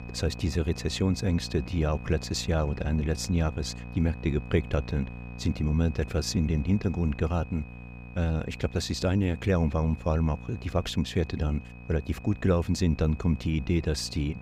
Das heißt, diese Rezessionsängste, die ja auch letztes Jahr und Ende letzten Jahres die Märkte geprägt hatten, sind im Moment etwas in den Hintergrund geraten. Ich glaube, das ist eine Erklärung, warum vor allem auch die Wachstumswerte dann relativ gut gelaufen sind. Dann kommt die Idee, dass die,